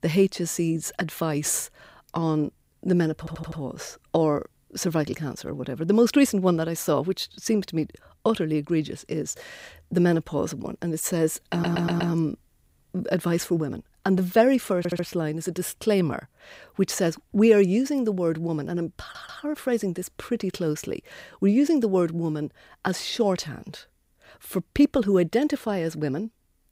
the HSE's advice on the menopause or cervical cancer or whatever, the most recent one that I saw, which seems to me utterly egregious, is the menopause one. And it says um, advice for women. And the very first line is a disclaimer, which says we are using the word woman, and I'm paraphrasing this pretty closely we're using the word woman as shorthand for people who identify as women.